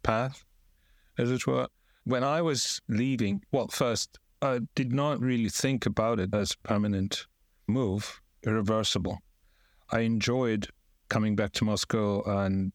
path, as it were. When I was leaving, well first I did not really think about it as permanent move, irreversible. I enjoyed Coming back to Moscow and